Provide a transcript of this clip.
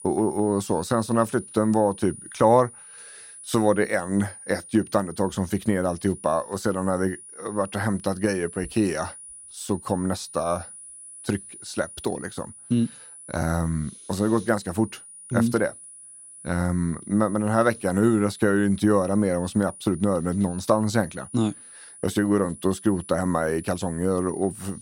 och, och, och så Sen så när flytten var typ klar, så var det en, ett djupt andetag som fick ner alltihopa och sedan när vi varit och hämtat grejer på Ikea så kom nästa trycksläpp då liksom. Mm. Um, och så har det gått ganska fort mm. efter det. Um, men, men den här veckan nu, ska jag ju inte göra mer än vad som är absolut nödvändigt någonstans egentligen. Nej. Jag ska ju gå runt och skrota hemma i kalsonger och f-